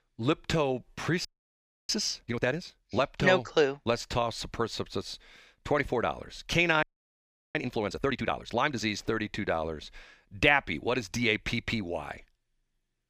Liptoprisis? Do you know what that is? Lepto? No clue. Let's toss a $24. Canine influenza, $32. Lyme disease, $32. Dappy, what is Dappy.